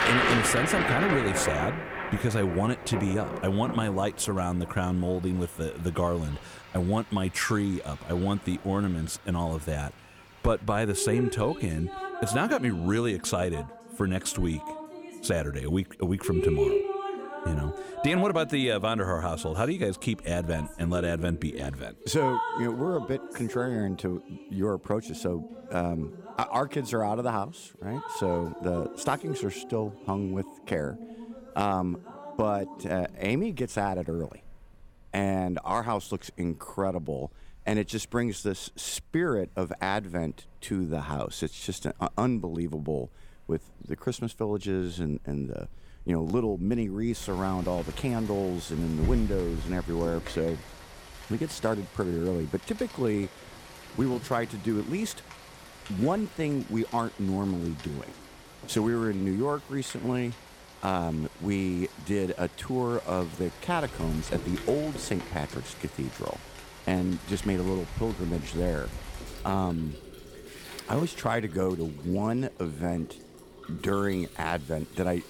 in, in a sense, I'm kind of really sad because I want it to be up. I want my lights around the crown molding with the, the garland. I want my tree up. I want the ornaments and all of that. But by the same token, it's now got me really excited for next week, Saturday, a week, a week from tomorrow. You know, Dan. What about the uh, Vanderhaar household? How do you guys keep Advent and let Advent be Advent? So, you know, we're a bit contrarian to your approaches. So, um, our kids are out of the house, right? So, the stockings are still hung with care, um, but uh, Amy gets at it early, and our house looks incredible. And it just brings this spirit of Advent to the house. It's just unbelievable with the Christmas villages and, and the you know, little mini wreaths around all the candles and in the windows and everywhere. so we get started pretty early, but typically we will try to do at least one thing we aren't normally doing. so we were in new york recently. Um, we did a tour of the catacombs at the old st. patrick's cathedral and just made a little pilgrimage there. Um, i always try to go to one event. During Advent that I